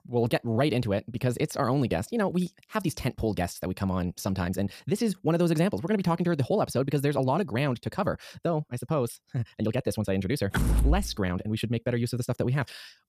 we'll get right into it because it's our only guest. You know, we have these tentpole guests that we come on sometimes, and this is one of those examples. We're going to be talking to her the whole episode because there's a lot of ground to cover. Though, I suppose, and you'll get this once I introduce her less ground and we should make better use of the stuff that we have